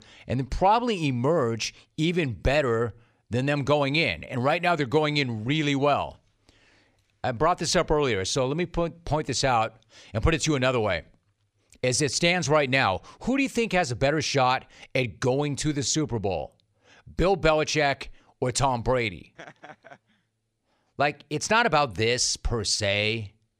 and then probably emerge even better than them going in. And right now they're going in really well. I brought this up earlier, so let me put, point this out and put it to you another way. As it stands right now, who do you think has a better shot at going to the Super Bowl, Bill Belichick or Tom Brady? like, it's not about this per se.